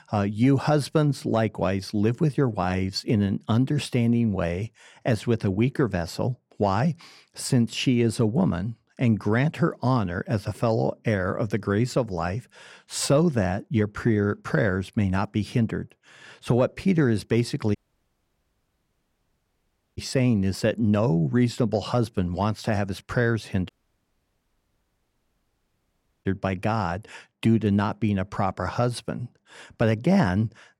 uh, You husbands likewise live with your wives in an understanding way as with a weaker vessel. Why? Since she is a woman. And grant her honor as a fellow heir of the grace of life so that your prayer prayers may not be hindered. So, what Peter is basically saying is that no reasonable husband wants to have his prayers hindered by God due to not being a proper husband. But again,